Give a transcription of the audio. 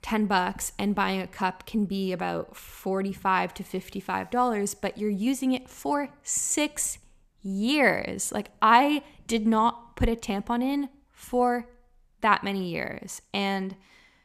10 bucks and buying a cup can be about 45 to 55 dollars but you're using it for six years like i did not put a tampon in for that many years and